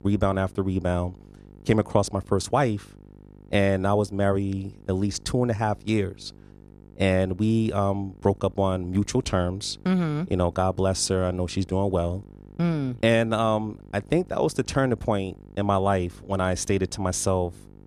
rebound after rebound came across my first wife and i was married at least two and a half years and we um, broke up on mutual terms mm-hmm. you know god bless her i know she's doing well mm. and um, i think that was the turning point in my life when i stated to myself